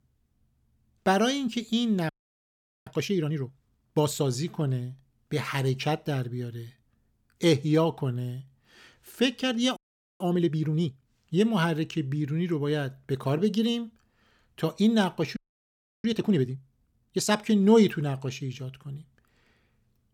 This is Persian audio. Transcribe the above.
برای اینکه این نقاشی ایرانی رو بازسازی کنه به حرکت در بیاره احیا کنه فکر کرد یه عامل بیرونی یه محرک بیرونی رو باید به کار بگیریم تا این نقاشی رو یه تکونی بدیم یه سبک نوعی تو نقاشی ایجاد کنیم